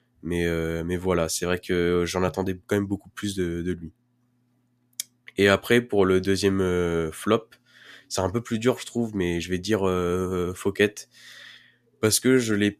mais, euh, mais voilà c'est vrai que j'en attendais quand même beaucoup plus de, de lui et après pour le deuxième flop c'est un peu plus dur je trouve mais je vais dire euh, Foket parce que je l'ai